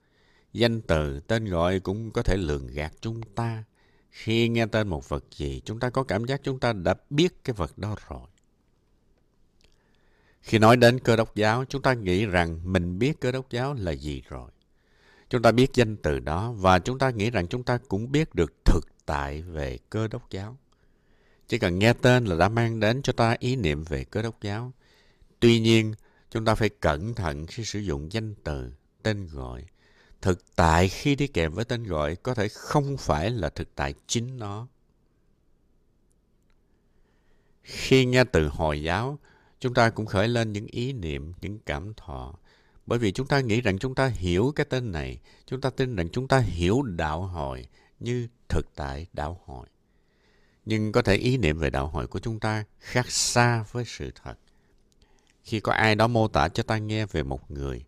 danh từ tên gọi cũng có thể lường gạt chúng ta khi nghe tên một vật gì chúng ta có cảm giác chúng ta đã biết cái vật đó rồi khi nói đến cơ đốc giáo, chúng ta nghĩ rằng mình biết cơ đốc giáo là gì rồi. Chúng ta biết danh từ đó và chúng ta nghĩ rằng chúng ta cũng biết được thực tại về cơ đốc giáo. Chỉ cần nghe tên là đã mang đến cho ta ý niệm về cơ đốc giáo. Tuy nhiên, chúng ta phải cẩn thận khi sử dụng danh từ, tên gọi. Thực tại khi đi kèm với tên gọi có thể không phải là thực tại chính nó. Khi nghe từ Hồi giáo, Chúng ta cũng khởi lên những ý niệm, những cảm thọ. Bởi vì chúng ta nghĩ rằng chúng ta hiểu cái tên này. Chúng ta tin rằng chúng ta hiểu đạo hội như thực tại đạo hội. Nhưng có thể ý niệm về đạo hội của chúng ta khác xa với sự thật. Khi có ai đó mô tả cho ta nghe về một người,